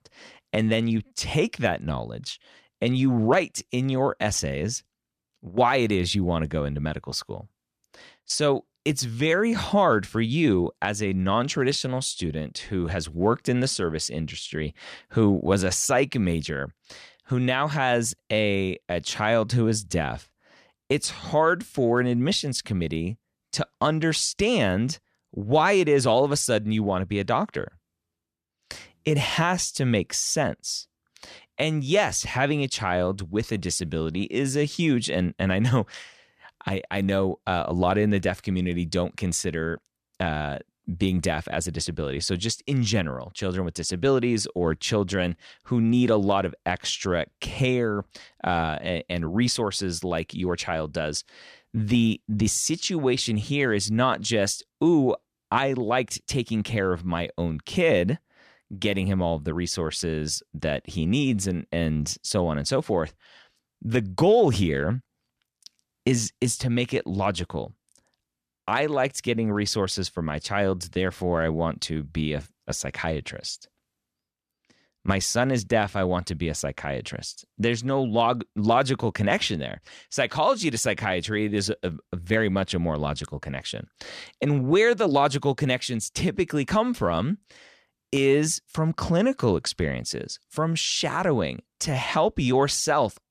And then you take that knowledge and you write in your essays why it is you wanna go into medical school. So it's very hard for you as a non traditional student who has worked in the service industry, who was a psych major, who now has a, a child who is deaf. It's hard for an admissions committee to understand why it is all of a sudden you want to be a doctor? It has to make sense, and yes, having a child with a disability is a huge and and I know i I know uh, a lot in the deaf community don't consider. Uh, being deaf as a disability. So, just in general, children with disabilities or children who need a lot of extra care uh, and resources like your child does. The, the situation here is not just, ooh, I liked taking care of my own kid, getting him all of the resources that he needs and, and so on and so forth. The goal here is, is to make it logical i liked getting resources for my child therefore i want to be a, a psychiatrist my son is deaf i want to be a psychiatrist there's no log, logical connection there psychology to psychiatry is a, a very much a more logical connection and where the logical connections typically come from is from clinical experiences from shadowing to help yourself